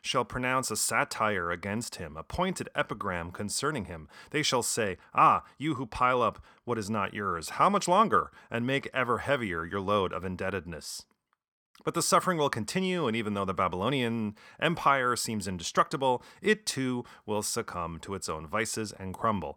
shall pronounce a satire against him, a pointed epigram concerning him. They shall say, Ah, you who pile up what is not yours, how much longer and make ever heavier your load of indebtedness? But the suffering will continue, and even though the Babylonian empire seems indestructible, it too will succumb to its own vices and crumble.